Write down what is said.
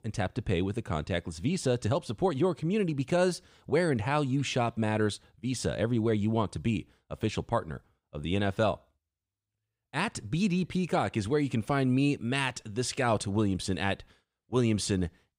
and tap to pay with a contactless visa to help support your community because where and how you shop matters. Visa everywhere you want to be, official partner of the NFL. At BD Peacock is where you can find me, Matt the Scout Williamson, at Williamson